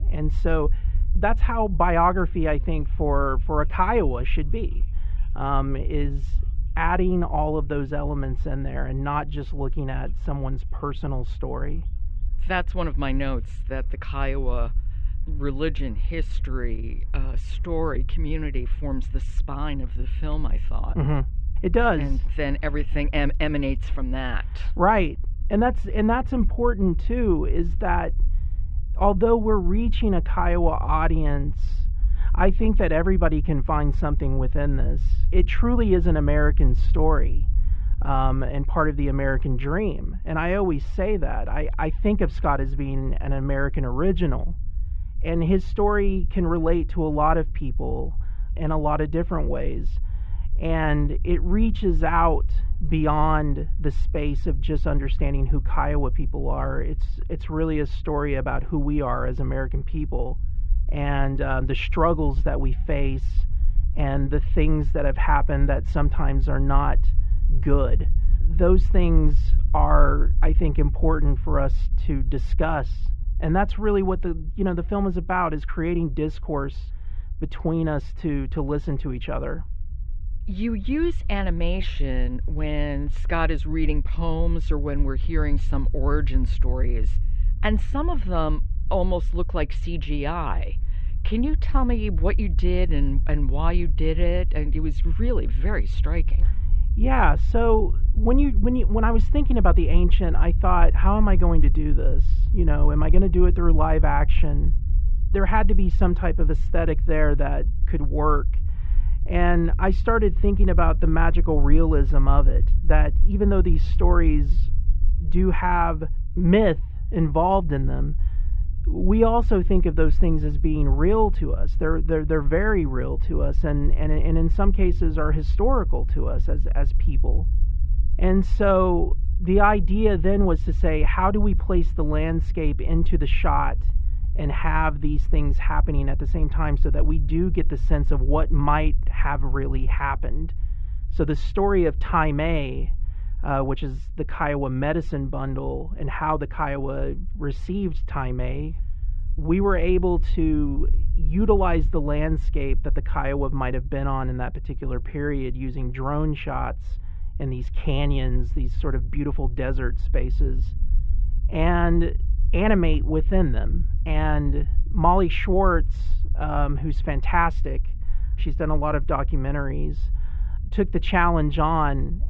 And so that's how biography, I think, for for a Kiowa should be, um, is adding all of those elements in there and not just looking at someone's personal story. That's one of my notes that the Kiowa religion, history, uh, story, community forms the spine of the film, I thought. Mm-hmm. It does. And then everything em- emanates from that. Right. And that's, and that's important, too, is that although we're reaching a Kiowa audience, I think that everybody can find something within this. It truly is an American story. Um, and part of the American dream. And I always say that. I, I think of Scott as being an American original. And his story can relate to a lot of people in a lot of different ways. And it reaches out beyond the space of just understanding who Kiowa people are. It's, it's really a story about who we are as American people and um, the struggles that we face and the things that have happened that sometimes are not good those things are i think important for us to discuss and that's really what the you know the film is about is creating discourse between us to to listen to each other you use animation when scott is reading poems or when we're hearing some origin stories and some of them almost look like cgi can you tell me what you did and and why you did it and it was really very striking yeah, so when you when you when I was thinking about the ancient, I thought how am I going to do this? You know, am I going to do it through live action? There had to be some type of aesthetic there that could work. And I started thinking about the magical realism of it, that even though these stories do have myth involved in them, we also think of those things as being real to us. They're, they're, they're very real to us and, and, and in some cases are historical to us as, as people. And so the idea then was to say, how do we place the landscape into the shot and have these things happening at the same time so that we do get the sense of what might have really happened? So the story of Time A, uh, which is the Kiowa medicine bundle and how the Kiowa received time A, we were able to utilize the landscape that the Kiowa might have been on in that particular period, using drone shots in these canyons, these sort of beautiful desert spaces, and animate within them. And Molly Schwartz, um, who's fantastic, she's done a lot of documentaries, took the challenge on,